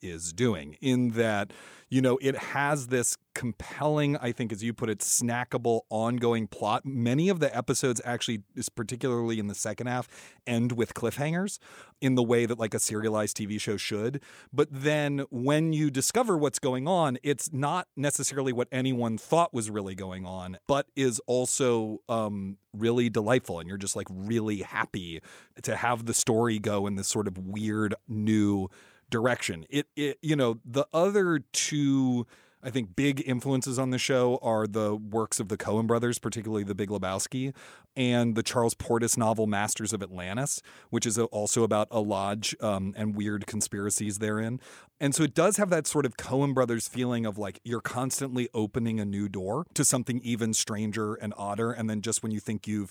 is doing, in that, you know, it has this compelling i think as you put it snackable ongoing plot many of the episodes actually is particularly in the second half end with cliffhangers in the way that like a serialized tv show should but then when you discover what's going on it's not necessarily what anyone thought was really going on but is also um, really delightful and you're just like really happy to have the story go in this sort of weird new direction it, it you know the other two I think big influences on the show are the works of the Cohen brothers, particularly the Big Lebowski, and the Charles Portis novel, Masters of Atlantis, which is also about a lodge um, and weird conspiracies therein. And so it does have that sort of Cohen brothers feeling of like you're constantly opening a new door to something even stranger and odder. And then just when you think